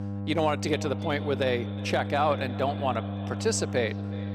you don't want it to get to the point where they check out and don't want to participate